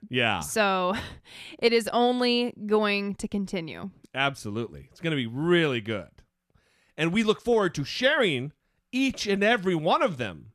Yeah. So it is only going to continue. Absolutely. It's going to be really good. And we look forward to sharing each and every one of them